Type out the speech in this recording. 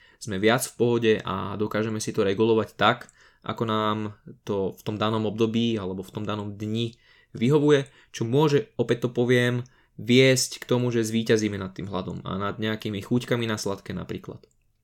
sme viac v pohode a dokážeme si to regulovať tak ako nám to v tom danom období alebo v tom danom dni vyhovuje, čo môže, opäť to poviem, viesť k tomu, že zvíťazíme nad tým hladom a nad nejakými chuťkami na sladké napríklad.